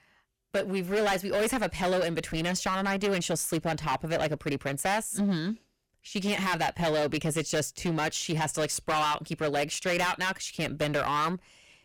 But we've realized we always have a pillow in between us, Sean and I do, and she'll sleep on top of it like a pretty princess. Mm hmm. She can't have that pillow because it's just too much. She has to like sprawl out and keep her legs straight out now because she can't bend her arm.